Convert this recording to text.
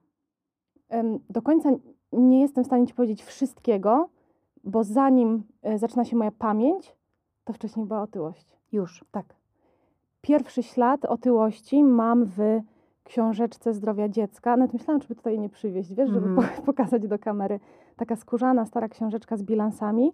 Do końca nie jestem w stanie ci powiedzieć wszystkiego, bo zanim zaczyna się moja pamięć, to wcześniej była otyłość. Już. Tak. Pierwszy ślad otyłości mam w. Książeczce Zdrowia dziecka, nawet myślałam, żeby tutaj nie przywieźć, wiesz, mm-hmm. żeby pokazać do kamery, taka skórzana, stara książeczka z bilansami.